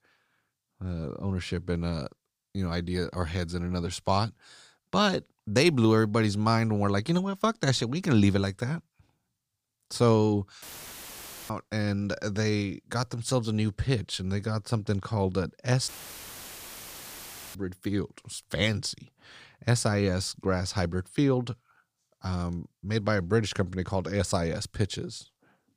uh, ownership and you know idea our heads in another spot, but they blew everybody's mind and we were like, you know what fuck that shit we can leave it like that so. out and they got themselves a new pitch and they got something called an SIS Hybrid Field. It was fancy. SIS Grass Hybrid Field. Um, made by a British company called SIS Pitches.